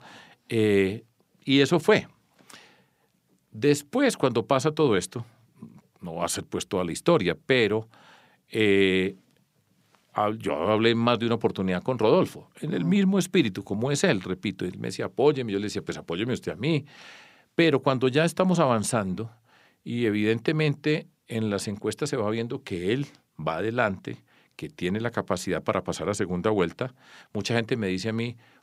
Eh, y eso fue. Después, cuando pasa todo esto, no va a ser pues toda la historia, pero... Eh, yo hablé más de una oportunidad con Rodolfo, en el mismo espíritu como es él, repito, él me decía, apóyeme, yo le decía, pues apóyeme usted a mí. Pero cuando ya estamos avanzando y evidentemente en las encuestas se va viendo que él va adelante, que tiene la capacidad para pasar a segunda vuelta, mucha gente me dice a mí,